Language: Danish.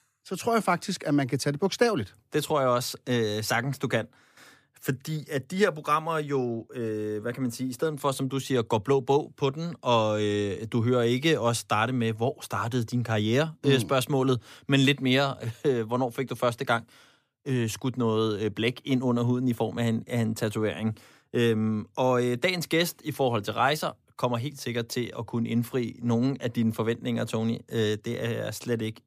så tror jeg faktisk, at man kan tage det bogstaveligt. Det tror jeg også. Øh, sagtens, du kan. Fordi at de her programmer jo, øh, hvad kan man sige, i stedet for, som du siger, går blå bog på den, og øh, du hører ikke også starte med, hvor startede din karriere, mm. spørgsmålet, men lidt mere, øh, hvornår fik du første gang øh, skudt noget blæk ind under huden i form af en, en tatovering? Øh, og øh, dagens gæst i forhold til rejser kommer helt sikkert til at kunne indfri nogle af dine forventninger, Tony. Øh, det er jeg slet ikke